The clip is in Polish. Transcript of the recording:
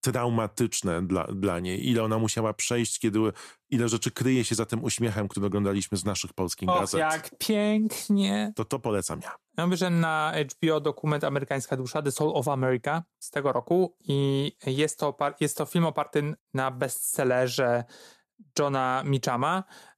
traumatyczne dla, dla niej. Ile ona musiała przejść, kiedy, ile rzeczy kryje się za tym uśmiechem, który oglądaliśmy z naszych polskich Och, gazet. O, jak pięknie. To to polecam ja. Ja no, uwierzyłem na HBO dokument Amerykańska Dusza, The Soul of America z tego roku i jest to, jest to film oparty na bestsellerze Johna Michama.